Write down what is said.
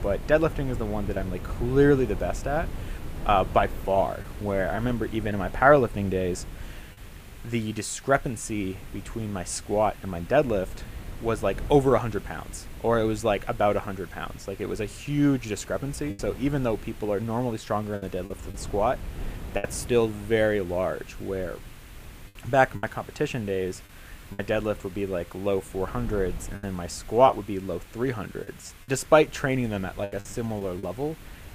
but deadlifting is the one that I'm like clearly the best at uh, by far where I remember even in my powerlifting days, the discrepancy between my squat and my deadlift was like over a hundred pounds or it was like about a hundred pounds. like it was a huge discrepancy. So even though people are normally stronger in the deadlift than squat, that's still very large. Where back in my competition days, my deadlift would be like low 400s and then my squat would be low 300s, despite training them at like a similar level.